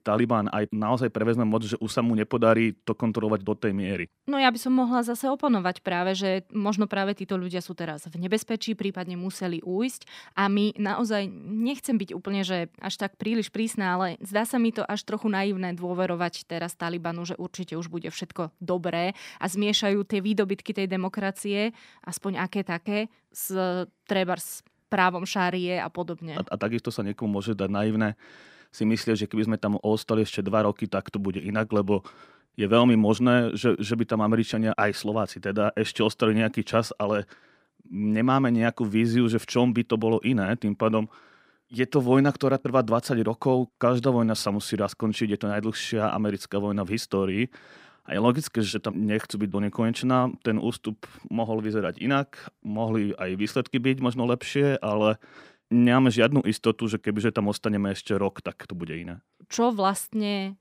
Taliban aj naozaj prevezme moc, že už sa mu nepodarí to kontrolovať do tej miery. No ja by som mohla zase oponovať práve, že možno práve títo ľudia sú teraz v nebezpečí, prípadne museli újsť a my naozaj nechcem byť úplne, že až tak príliš prísna, ale zdá sa mi to až trochu naivné dôverovať teraz Talibanu, že určite už bude všetko dobré a zmiešajú tie výdobytky tej demokracie, aspoň aké také, s treba s právom šárie a podobne. A, a, takisto sa niekomu môže dať naivné. Si myslieť, že keby sme tam ostali ešte dva roky, tak to bude inak, lebo je veľmi možné, že, že, by tam Američania aj Slováci teda ešte ostali nejaký čas, ale nemáme nejakú víziu, že v čom by to bolo iné. Tým pádom je to vojna, ktorá trvá 20 rokov, každá vojna sa musí raz skončiť, je to najdlhšia americká vojna v histórii. A je logické, že tam nechcú byť do nekonečná. Ten ústup mohol vyzerať inak, mohli aj výsledky byť možno lepšie, ale nemáme žiadnu istotu, že kebyže tam ostaneme ešte rok, tak to bude iné. Čo vlastne